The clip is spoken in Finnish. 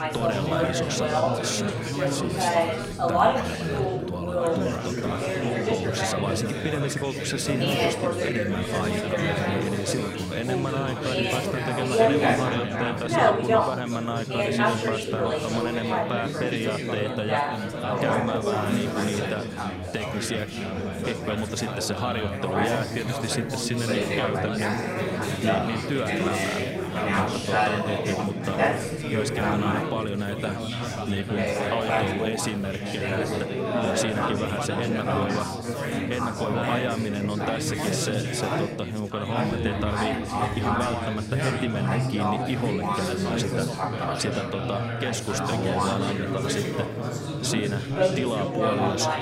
todella isossa roolissa. Siis niin kuin tänä päivänä tuolla, tuolla tuota koulutuksessa, varsinkin pidemmissä koulutuksissa siihen on tietysti enemmän aikaa. Eli, eli silloin kun on enemmän aikaa, niin päästään tekemään enemmän harjoitteita. Silloin kun on vähemmän aikaa, niin silloin päästään ottamaan enemmän pääperiaatteita ja käymään vähän niin kuin niitä teknisiä kikkoja. Mutta sitten se harjoittelu jää tietysti sitten sinne niin kuin käytännön niin, niin työelämään. Mm. Että tota, et, et, mutta myös käytän aina paljon näitä niin autoiluesimerkkejä, että kyllä siinäkin vähän se ennakoiva, ennakoiva ajaminen on tässäkin se, se tota, homma, että ei tarvitse ihan välttämättä heti mennä kiinni iholle käymään sitä, sitä tota keskustelua, vaan annetaan sitten siinä tilaa puoli, jos,